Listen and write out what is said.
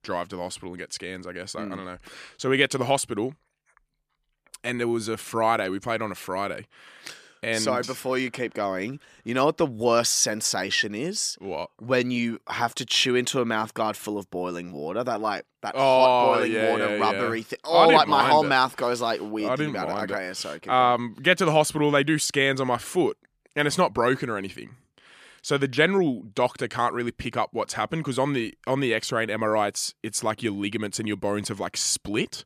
drive to the hospital and get scans. I guess like, mm. I don't know. So we get to the hospital, and there was a Friday. We played on a Friday. And- so, before you keep going, you know what the worst sensation is? What? When you have to chew into a mouth guard full of boiling water. That, like, that oh, hot boiling yeah, water, yeah. rubbery thing. Oh, like, my whole it. mouth goes, like, weird. I didn't about mind it. Okay, it. Yeah, sorry. Um, get to the hospital. They do scans on my foot, and it's not broken or anything. So the general doctor can't really pick up what's happened because on the on the X ray and MRI, it's, it's like your ligaments and your bones have like split,